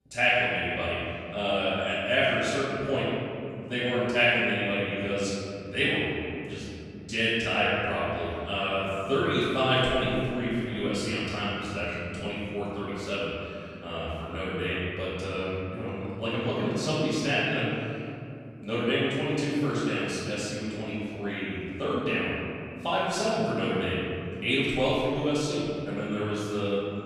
tackling anybody. Uh, a- after a certain point, they weren't tackling anybody because they were just. Dead tired, probably. 35 uh, 23 for USC on time of possession, 24 uh, 37 for Notre Dame. But, uh, you know, like I'm looking at some of these stats, you know, Notre Dame with 22 first downs, SC with 23. Third down, 5 of 7 for Notre Dame, 8 of 12 for USC. And then there was the,